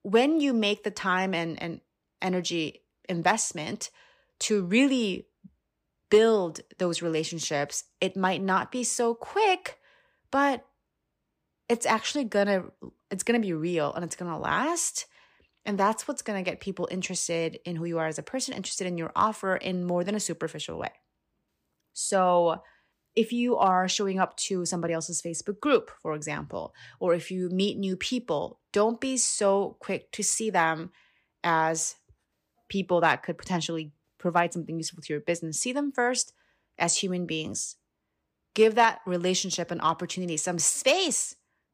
when you make the time and, and energy investment to really build those relationships, it might not be so quick, but It's actually gonna, it's gonna be real and it's gonna last. And that's what's gonna get people interested in who you are as a person, interested in your offer in more than a superficial way. So if you are showing up to somebody else's Facebook group, for example, or if you meet new people, don't be so quick to see them as people that could potentially provide something useful to your business. See them first as human beings. Give that relationship an opportunity, some space.